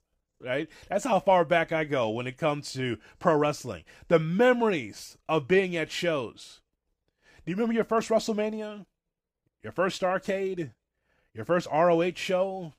right that's how far back i go when it comes to pro wrestling the memories of being at shows do you remember your first wrestlemania your first arcade your first roh show